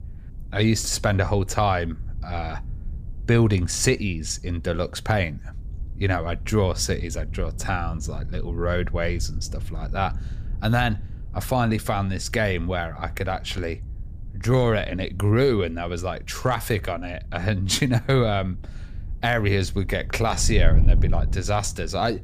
I used to spend a whole time uh, building cities in deluxe paint. You know, I'd draw cities, I'd draw towns, like little roadways and stuff like that. And then I finally found this game where I could actually draw it and it grew and there was like traffic on it and you know um areas would get classier and there'd be like disasters i